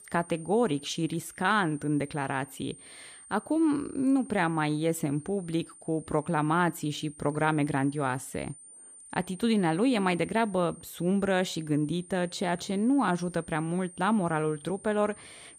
categoric și riscant în declarații, acum nu prea mai iese în public cu proclamații și programe grandioase. Atitudinea lui e mai degrabă sumbră și gândită, ceea ce nu ajută prea mult la moralul trupelor,